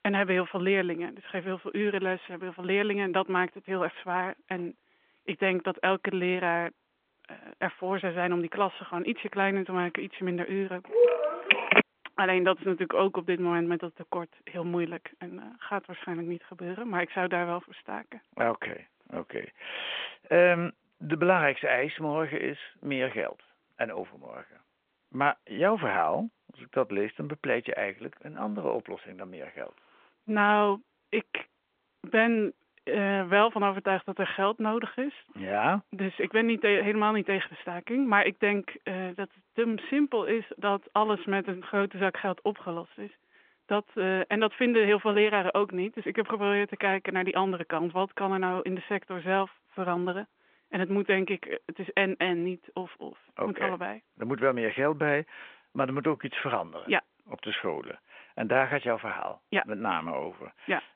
en hebben heel veel leerlingen. Dus geven heel veel uren les, hebben heel veel leerlingen en dat maakt het heel erg zwaar. En ik denk dat elke leraar uh, ervoor zou zijn om die klassen gewoon ietsje kleiner te maken, ietsje minder uren. Alleen dat is natuurlijk ook op dit moment met dat tekort heel moeilijk. En uh, gaat waarschijnlijk niet gebeuren. Maar ik zou daar wel voor staken. Oké, okay, oké. Okay. Um, de belangrijkste eis morgen is meer geld. En overmorgen. Maar jouw verhaal, als ik dat lees, dan bepleit je eigenlijk een andere oplossing dan meer geld. Nou, ik ben. Uh, wel van overtuigd dat er geld nodig is. Ja. Dus ik ben niet te- helemaal niet tegen de staking. Maar ik denk uh, dat het simpel is dat alles met een grote zak geld opgelost is. Dat, uh, en dat vinden heel veel leraren ook niet. Dus ik heb geprobeerd te kijken naar die andere kant. Wat kan er nou in de sector zelf veranderen? En het moet, denk ik, het is en, en niet of of. Ook okay. allebei. Er moet wel meer geld bij. Maar er moet ook iets veranderen ja. op de scholen. En daar gaat jouw verhaal ja. met name over. Ja.